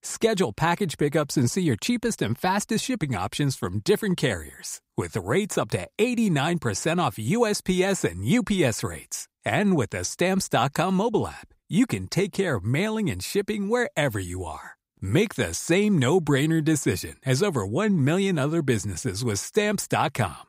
Schedule package pickups and see your cheapest and fastest shipping options from different carriers with rates up to 89% off USPS and UPS rates. And with the stamps.com mobile app, you can take care of mailing and shipping wherever you are. Make the same no-brainer decision as over 1 million other businesses with stamps.com.